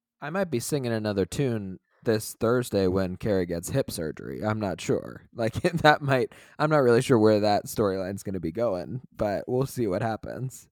I might be singing another tune this Thursday when Carrie gets hip surgery. I'm not sure. Like that might I'm not really sure where that storyline's going to be going, but we'll see what happens.